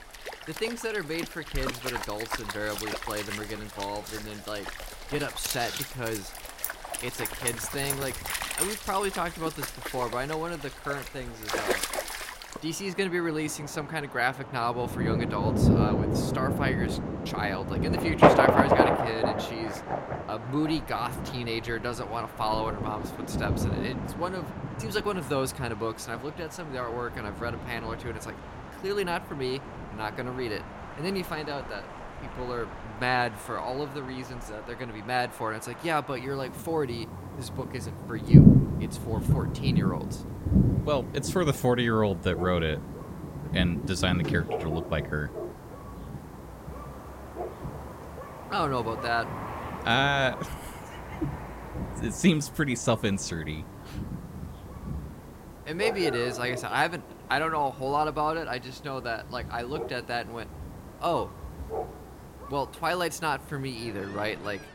the things that are made for kids but adults invariably play them or get involved and then like get upset because it's a kid's thing like we've probably talked about this before but I know one of the current things is uh dc is going to be releasing some kind of graphic novel for young adults uh, with starfire's child like in the future starfire's got a kid and she's a moody goth teenager doesn't want to follow in her mom's footsteps and it's one of seems like one of those kind of books and i've looked at some of the artwork and i've read a panel or two and it's like clearly not for me I'm not going to read it and then you find out that people are mad for all of the reasons that they're going to be mad for and it's like yeah but you're like 40 this book isn't for you it's for 14 year olds well, it's for the forty-year-old that wrote it and designed the character to look like her. I don't know about that. Uh, it seems pretty self-inserty. And maybe it is. Like I said, I haven't. I don't know a whole lot about it. I just know that, like, I looked at that and went, "Oh, well, Twilight's not for me either, right?" Like,